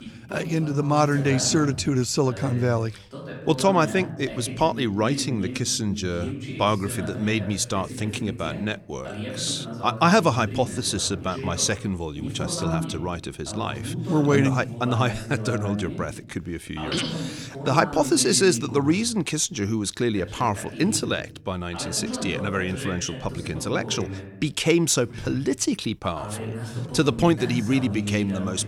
uh, into the modern day certitude of Silicon Valley? Well, Tom, I think it was partly writing the Kissinger biography that made me start thinking about networks. I, I have a hypothesis about my second volume, which I still have to write of his life. We're waiting. And I don't hold your breath. It could be a few years. the hypothesis is that the reason Kissinger, who was clearly a powerful intellect by 1968 and a very influential public intellectual, became so politically powerful to the point that he really became the